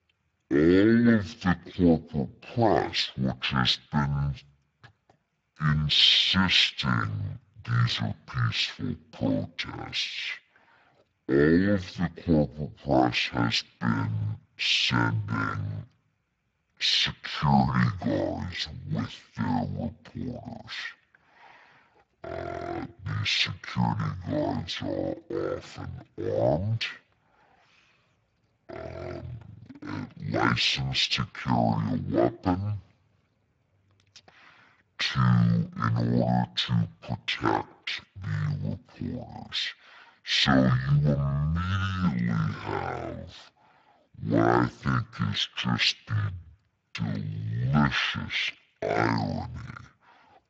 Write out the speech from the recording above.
all of the corporate press, which has been insisting these are peaceful protests, all of the corporate press has been sending security guards with their reporters. Uh, the security guards are often armed, um, and licensed to carry a weapon to in order to protect the reporters. So you immediately have what I think is just the delicious irony